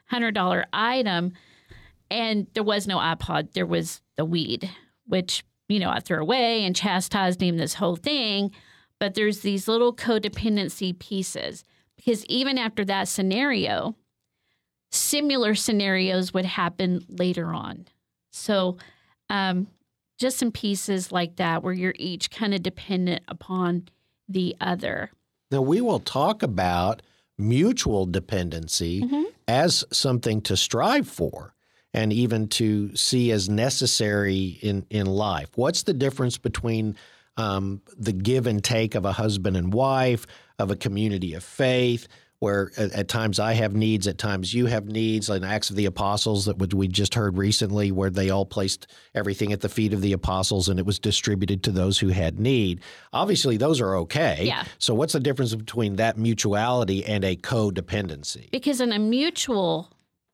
hundred dollar item. And there was no iPod. There was the weed, which, you know, I threw away and chastised, named this whole thing. But there's these little codependency pieces because even after that scenario, similar scenarios would happen later on. So um, just some pieces like that where you're each kind of dependent upon the other. Now, we will talk about mutual dependency mm-hmm. as something to strive for. And even to see as necessary in in life. What's the difference between um, the give and take of a husband and wife, of a community of faith, where at, at times I have needs, at times you have needs, and like Acts of the Apostles that we just heard recently, where they all placed everything at the feet of the apostles and it was distributed to those who had need? Obviously, those are okay. Yeah. So, what's the difference between that mutuality and a codependency? Because in a mutual